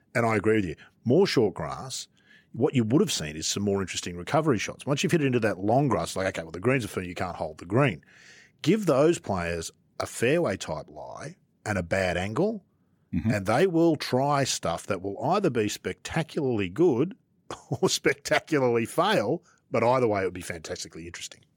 And I agree with you. More short grass. What you would have seen is some more interesting recovery shots. Once you've hit it into that long grass, like okay, well the greens are firm, you can't hold the green. Give those players a fairway type lie and a bad angle. Mm-hmm. And they will try stuff that will either be spectacularly good or spectacularly fail, but either way, it would be fantastically interesting.